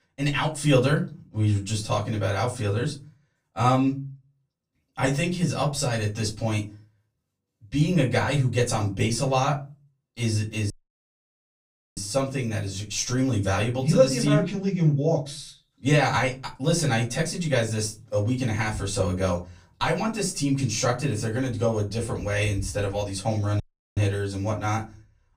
an outfielder. We were just talking about outfielders. Um, I think his upside at this point. Being a guy who gets on base a lot is, is something that is extremely valuable he to led this the team. American League in walks. Yeah, I listen, I texted you guys this a week and a half or so ago. I want this team constructed if they're going to go a different way instead of all these home run hitters and whatnot.